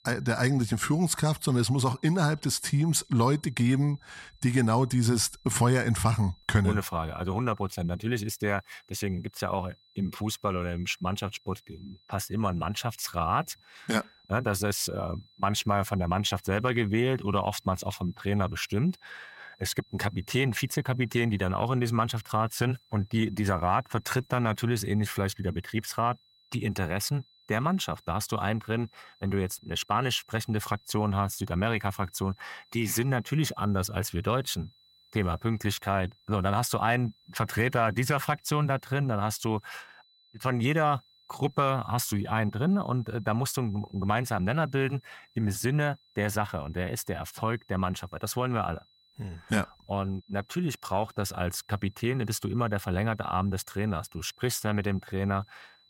der eigentlichen Führungskraft, sondern es muss auch innerhalb des Teams Leute geben, die genau dieses Feuer entfachen können. Ohne Frage, also 100 Prozent. Natürlich ist der, deswegen gibt es ja auch im Fußball oder im Mannschaftssport passt immer ein Mannschaftsrat. Ja. Ja, das ist manchmal von der Mannschaft selber gewählt oder oftmals auch vom Trainer bestimmt. Es gibt einen Kapitän, einen Vizekapitän, die dann auch in diesem Mannschaftsrat sind. Und die, dieser Rat vertritt dann natürlich ähnlich vielleicht wie der Betriebsrat die Interessen der Mannschaft. Da hast du einen drin, wenn du jetzt eine spanisch sprechende Fraktion hast, Südamerika-Fraktion, die sind natürlich anders als wir Deutschen. Thema Pünktlichkeit. So, dann hast du einen Vertreter dieser Fraktion da drin, dann hast du von jeder Gruppe, hast du einen drin und äh, da musst du einen gemeinsamen Nenner bilden im Sinne der Sache und der ist der Erfolg der Mannschaft. Das wollen wir alle. Ja. Und natürlich braucht das als Kapitän, bist du immer der verlängerte Arm des Trainers. Du sprichst dann mit dem Trainer,